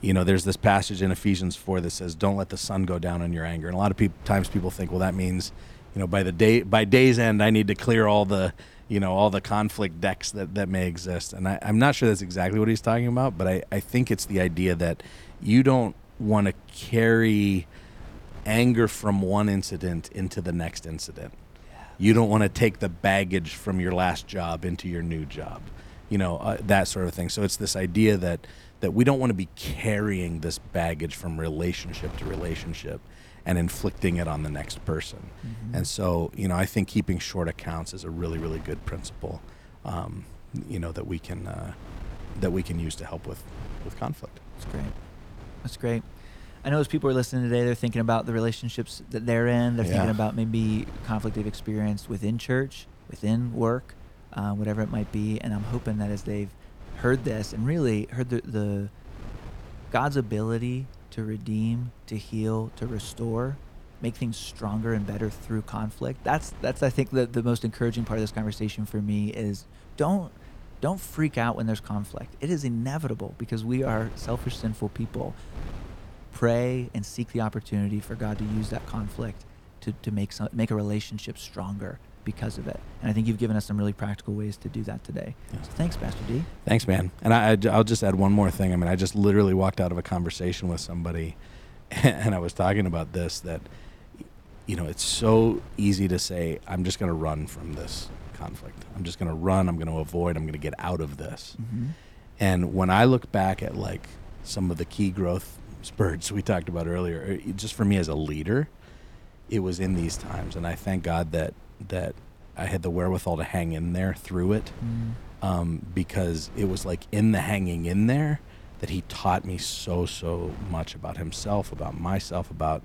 you know, there's this passage in Ephesians 4 that says, don't let the sun go down on your anger. And a lot of people, times people think, well, that means, you know, by, the day, by day's end, I need to clear all the, you know, all the conflict decks that, that may exist. And I, I'm not sure that's exactly what he's talking about, but I, I think it's the idea that you don't want to carry anger from one incident into the next incident. You don't want to take the baggage from your last job into your new job, you know uh, that sort of thing. So it's this idea that that we don't want to be carrying this baggage from relationship to relationship and inflicting it on the next person. Mm-hmm. And so, you know, I think keeping short accounts is a really, really good principle, um, you know, that we can uh, that we can use to help with with conflict. That's great. That's great. I know as people are listening today, they're thinking about the relationships that they're in. They're yeah. thinking about maybe conflict they've experienced within church, within work, uh, whatever it might be. And I'm hoping that as they've heard this and really heard the, the God's ability to redeem, to heal, to restore, make things stronger and better through conflict. That's that's I think the, the most encouraging part of this conversation for me is don't don't freak out when there's conflict. It is inevitable because we are selfish, sinful people. Pray and seek the opportunity for God to use that conflict to, to make some make a relationship stronger because of it. And I think you've given us some really practical ways to do that today. Yeah. So thanks, Pastor D. Thanks, man. And I, I'll just add one more thing. I mean, I just literally walked out of a conversation with somebody and I was talking about this that, you know, it's so easy to say, I'm just going to run from this conflict. I'm just going to run. I'm going to avoid. I'm going to get out of this. Mm-hmm. And when I look back at like, some of the key growth spurts we talked about earlier. It, just for me as a leader, it was in these times, and I thank God that that I had the wherewithal to hang in there through it, mm. um, because it was like in the hanging in there that He taught me so so much about Himself, about myself, about